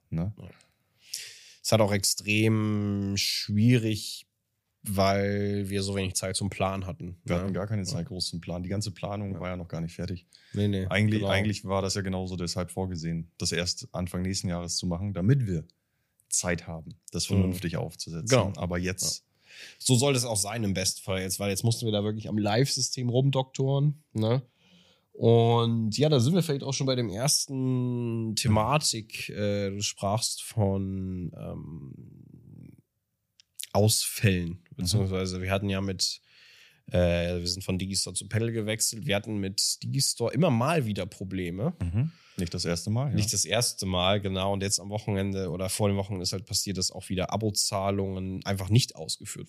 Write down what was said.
Ne? Ja. Es hat auch extrem schwierig. Weil wir so wenig Zeit zum Plan hatten. Wir hatten ne? gar keine Zeit ja. groß zum Plan. Die ganze Planung war ja noch gar nicht fertig. Nee, nee, eigentlich, genau. eigentlich war das ja genauso deshalb vorgesehen, das erst Anfang nächsten Jahres zu machen, damit wir Zeit haben, das vernünftig mhm. aufzusetzen. Genau. Aber jetzt. Ja. So soll das auch sein im Bestfall jetzt, weil jetzt mussten wir da wirklich am Live-System rumdoktoren. Ne? Und ja, da sind wir vielleicht auch schon bei dem ersten Thematik. Äh, du sprachst von. Ähm, Ausfällen. Beziehungsweise, mhm. wir hatten ja mit äh, wir sind von Digistore zu Paddle gewechselt. Wir hatten mit Digistore immer mal wieder Probleme. Mhm. Nicht das erste Mal, ja. Nicht das erste Mal, genau. Und jetzt am Wochenende oder vor den Wochenende ist halt passiert, dass auch wieder Abo-Zahlungen einfach nicht